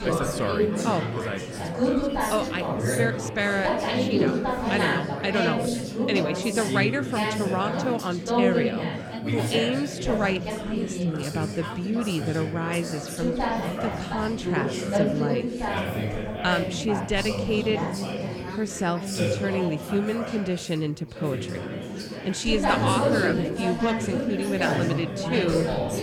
I said sorry. Oh, because I mispronounced her name. Oh, I Sparacino. Spir- I don't know. I don't know. Anyway, she's a writer from Toronto, Ontario, who aims to write honestly about the beauty that arises from the contrasts of life. Um, she is dedicated. Herself to turning the human condition into poetry. And she is the author of a few books, including but not limited to